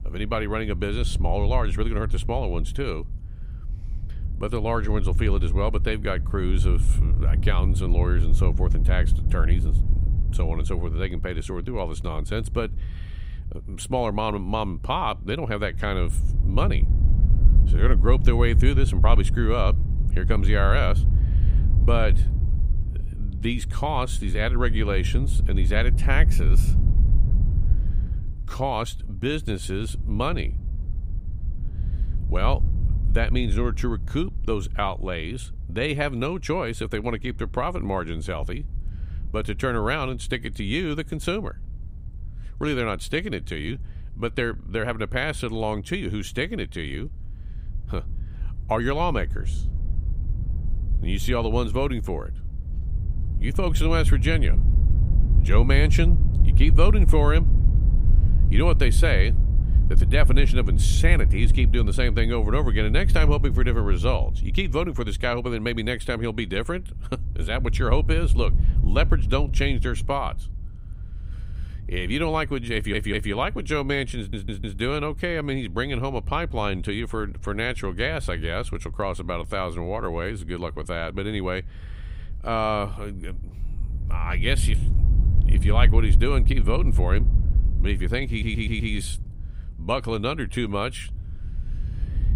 of anybody running a business, small or large, is really going to hurt the smaller ones too. But the larger ones will feel it as well. But they've got crews of accountants and lawyers and so forth, and tax attorneys and so on and so forth that they can pay to sort through of all this nonsense. But smaller mom, mom and pop, they don't have that kind of money. So they're going to grope their way through this and probably screw up. Here comes the IRS. But these costs, these added regulations and these added taxes cost businesses money. Well, that means in order to recoup those outlays, they have no choice if they want to keep their profit margins healthy but to turn around and stick it to you, the consumer. Really they're not sticking it to you, but they're they're having to pass it along to you who's sticking it to you? Are your lawmakers? And you see all the ones voting for it. You folks in West Virginia, Joe Manchin, you keep voting for him. You know what they say? That the definition of insanity is keep doing the same thing over and over again, and next time hoping for different results. You keep voting for this guy, hoping that maybe next time he'll be different? is that what your hope is? Look, leopards don't change their spots. If you don't like what, if you like what Joe Manchin's doing, okay. I mean, he's bringing home a pipeline to you for, for natural gas, I guess, which will cross about a thousand waterways. Good luck with that. But anyway, uh, I guess if if you like what he's doing, keep voting for him. But if you think he's buckling under too much